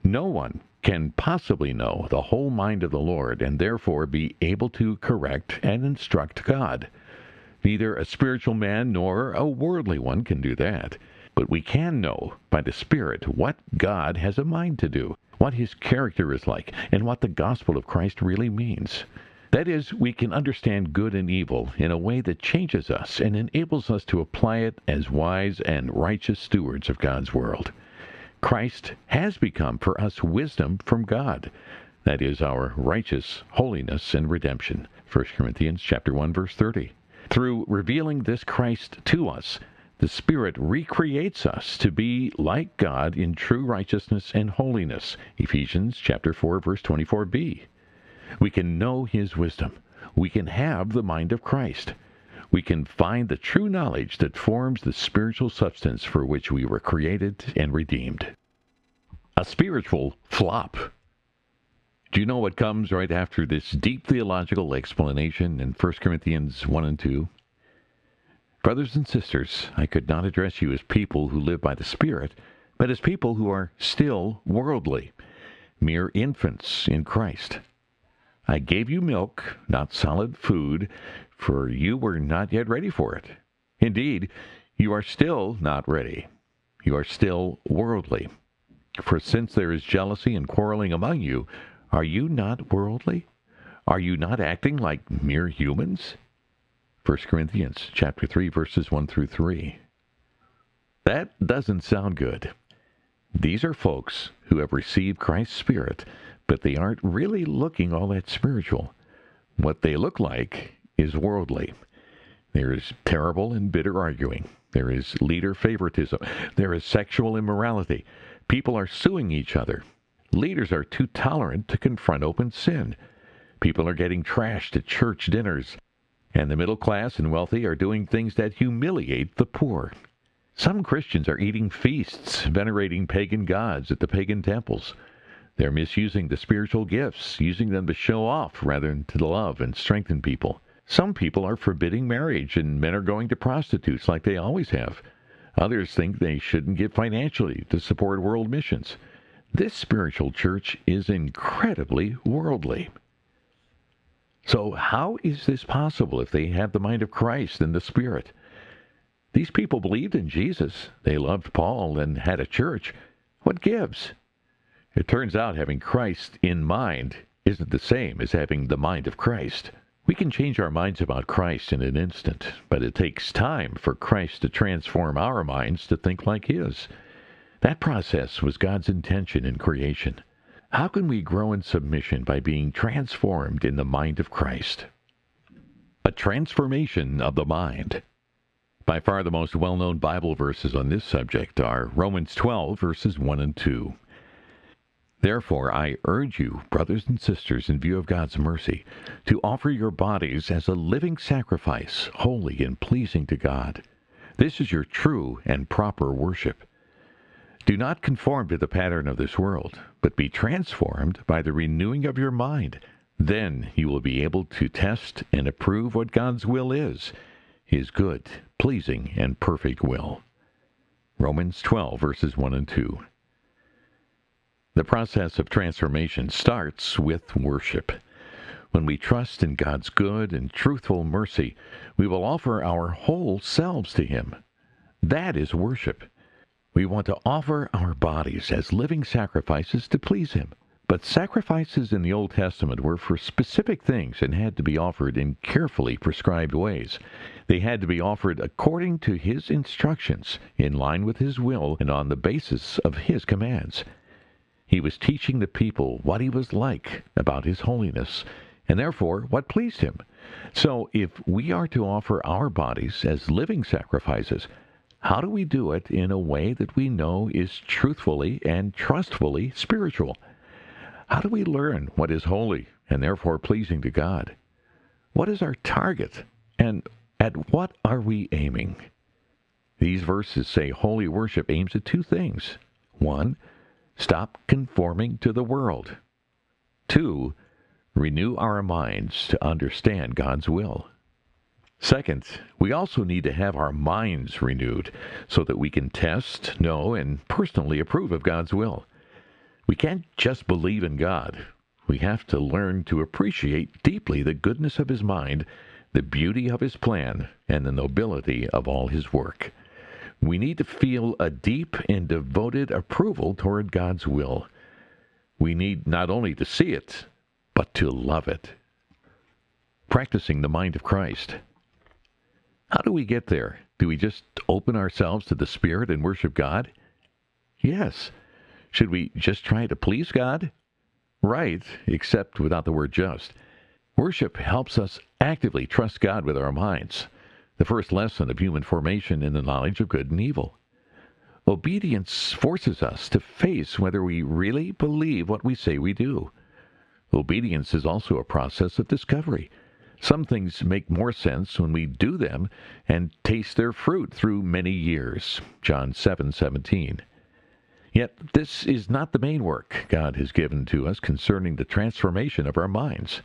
No one can possibly know the whole mind of the Lord and therefore be able to correct and instruct God. Neither a spiritual man nor a worldly one can do that. But we can know by the Spirit what God has a mind to do, what his character is like, and what the gospel of Christ really means that is we can understand good and evil in a way that changes us and enables us to apply it as wise and righteous stewards of God's world. Christ has become for us wisdom from God, that is our righteous holiness and redemption. 1 Corinthians chapter 1 verse 30. Through revealing this Christ to us, the Spirit recreates us to be like God in true righteousness and holiness. Ephesians chapter 4 verse 24b. We can know His wisdom. We can have the mind of Christ. We can find the true knowledge that forms the spiritual substance for which we were created and redeemed. A spiritual flop! Do you know what comes right after this deep theological explanation in 1 Corinthians 1 and 2? Brothers and sisters, I could not address you as people who live by the Spirit, but as people who are still worldly, mere infants in Christ i gave you milk not solid food for you were not yet ready for it indeed you are still not ready you are still worldly. for since there is jealousy and quarreling among you are you not worldly are you not acting like mere humans first corinthians chapter three verses one through three. that doesn't sound good these are folks who have received christ's spirit. But they aren't really looking all that spiritual. What they look like is worldly. There is terrible and bitter arguing. There is leader favoritism. There is sexual immorality. People are suing each other. Leaders are too tolerant to confront open sin. People are getting trashed at church dinners. And the middle class and wealthy are doing things that humiliate the poor. Some Christians are eating feasts, venerating pagan gods at the pagan temples. They're misusing the spiritual gifts, using them to show off rather than to love and strengthen people. Some people are forbidding marriage, and men are going to prostitutes like they always have. Others think they shouldn't give financially to support world missions. This spiritual church is incredibly worldly. So, how is this possible if they have the mind of Christ and the Spirit? These people believed in Jesus, they loved Paul and had a church. What gives? It turns out having Christ in mind isn't the same as having the mind of Christ. We can change our minds about Christ in an instant, but it takes time for Christ to transform our minds to think like his. That process was God's intention in creation. How can we grow in submission by being transformed in the mind of Christ? A Transformation of the Mind. By far the most well known Bible verses on this subject are Romans 12, verses 1 and 2. Therefore, I urge you, brothers and sisters, in view of God's mercy, to offer your bodies as a living sacrifice, holy and pleasing to God. This is your true and proper worship. Do not conform to the pattern of this world, but be transformed by the renewing of your mind. Then you will be able to test and approve what God's will is his good, pleasing, and perfect will. Romans 12, verses 1 and 2. The process of transformation starts with worship. When we trust in God's good and truthful mercy, we will offer our whole selves to Him. That is worship. We want to offer our bodies as living sacrifices to please Him. But sacrifices in the Old Testament were for specific things and had to be offered in carefully prescribed ways. They had to be offered according to His instructions, in line with His will, and on the basis of His commands. He was teaching the people what he was like about his holiness, and therefore what pleased him. So, if we are to offer our bodies as living sacrifices, how do we do it in a way that we know is truthfully and trustfully spiritual? How do we learn what is holy and therefore pleasing to God? What is our target, and at what are we aiming? These verses say holy worship aims at two things. One, Stop conforming to the world. 2. Renew our minds to understand God's will. Second, we also need to have our minds renewed so that we can test, know, and personally approve of God's will. We can't just believe in God. We have to learn to appreciate deeply the goodness of His mind, the beauty of His plan, and the nobility of all His work. We need to feel a deep and devoted approval toward God's will. We need not only to see it, but to love it. Practicing the Mind of Christ. How do we get there? Do we just open ourselves to the Spirit and worship God? Yes. Should we just try to please God? Right, except without the word just. Worship helps us actively trust God with our minds. The first lesson of human formation in the knowledge of good and evil. Obedience forces us to face whether we really believe what we say we do. Obedience is also a process of discovery. Some things make more sense when we do them and taste their fruit through many years. John 7:17. 7, Yet this is not the main work God has given to us concerning the transformation of our minds.